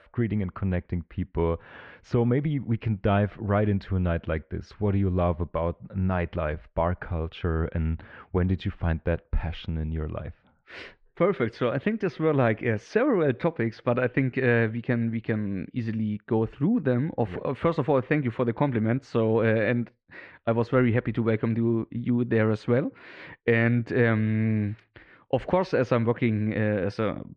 greeting and connecting people so maybe we can dive right into a night like this what do you love about nightlife bar culture and when did you find that passion in your life perfect so i think this were like uh, several topics but i think uh, we can we can easily go through them of yeah. first of all thank you for the compliment so uh, and i was very happy to welcome you you there as well and um of course, as I'm working uh, as a